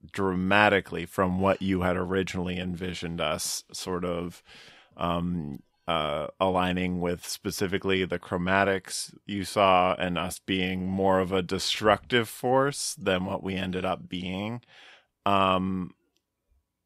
dramatically from what you had originally envisioned us sort of um, uh, aligning with specifically the chromatics you saw and us being more of a destructive force than what we ended up being um,